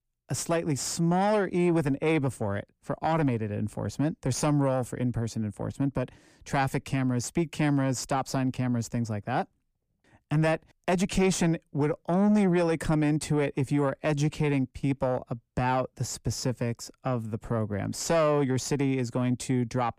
a slightly smaller e with an a before it for automated enforcement there's some role for in-person enforcement but traffic cameras speed cameras stop sign cameras things like that and that education would only really come into it if you are educating people about the specifics of the program. So, your city is going to drop